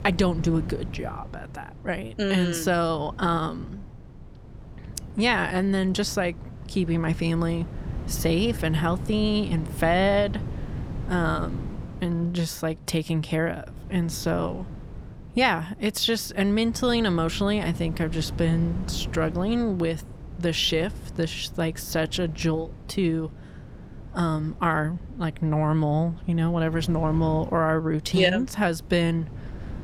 i don't do a good job at that right mm-hmm. and so um yeah and then just like keeping my family safe and healthy and fed um and just like taken care of. And so, yeah, it's just, and mentally and emotionally, I think I've just been struggling with the shift, this sh- like such a jolt to um, our like normal, you know, whatever's normal or our routines yeah. has been